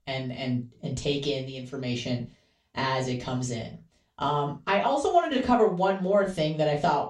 and and and take in the information as it comes in. Um, I also wanted to cover one more thing that I thought